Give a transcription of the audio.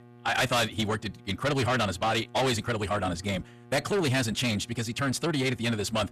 I, I thought he worked incredibly hard on his body, always incredibly hard on his game. That clearly hasn't changed because he turns thirty-eight at the end of this month,